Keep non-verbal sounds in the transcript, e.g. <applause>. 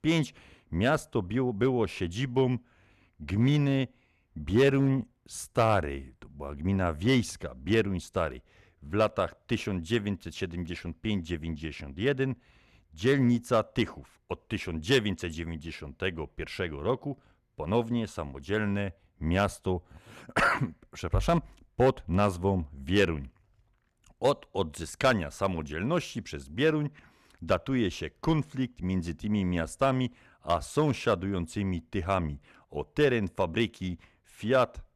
miasto było, było siedzibą gminy Bieruń Stary, to była gmina wiejska Bieruń Stary. W latach 1975-91 dzielnica Tychów. Od 1991 roku ponownie samodzielne miasto, no. <coughs> przepraszam, pod nazwą Wieruń od odzyskania samodzielności przez Bieruń datuje się konflikt między tymi miastami a sąsiadującymi Tychami o teren fabryki Fiat